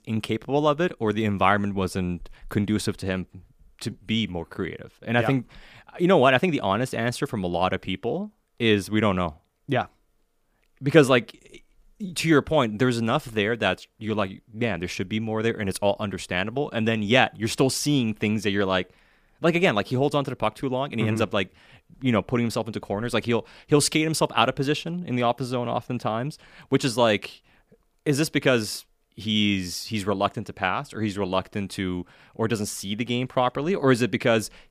incapable of it or the environment wasn't conducive to him to be more creative? And yeah. I think you know what? I think the honest answer from a lot of people is we don't know. Yeah because like to your point there's enough there that you're like man there should be more there and it's all understandable and then yet you're still seeing things that you're like like again like he holds onto the puck too long and he mm-hmm. ends up like you know putting himself into corners like he'll he'll skate himself out of position in the opposite zone oftentimes which is like is this because He's he's reluctant to pass, or he's reluctant to, or doesn't see the game properly, or is it because